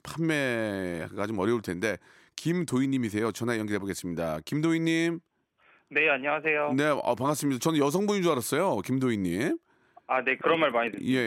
판매가 좀 어려울 텐데 김도희님이세요 전화 연결해 보겠습니다 김도희님 네 안녕하세요 네 아, 반갑습니다 저는 여성분인 줄 알았어요 김도희님 아네 그런 말 많이 듣습니다 예,